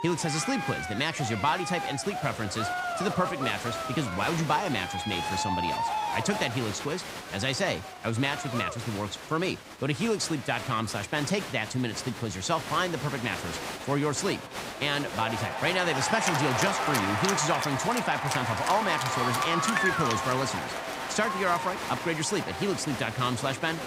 Helix has a sleep quiz that matches your body type and sleep preferences to the perfect mattress because why would you buy a mattress made for somebody else? I took that Helix quiz, as I say, I was matched with a mattress that works for me. Go to helixsleep.com/ben, take that 2-minute sleep quiz yourself, find the perfect mattress for your sleep and body type right now they have a special deal just for you helix is offering 25% off all mattress orders and two free pillows for our listeners start the year off right upgrade your sleep at helixsleep.com slash ben